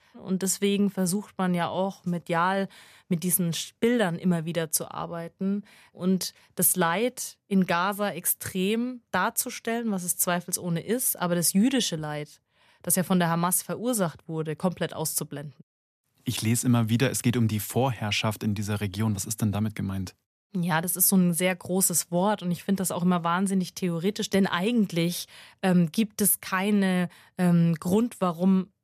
Und deswegen versucht man ja auch medial mit diesen Bildern immer wieder zu arbeiten und das Leid in Gaza extrem darzustellen, was es zweifelsohne ist, aber das jüdische Leid, das ja von der Hamas verursacht wurde, komplett auszublenden. Ich lese immer wieder, es geht um die Vorherrschaft in dieser Region. Was ist denn damit gemeint? Ja, das ist so ein sehr großes Wort und ich finde das auch immer wahnsinnig theoretisch, denn eigentlich ähm, gibt es keinen ähm, Grund, warum.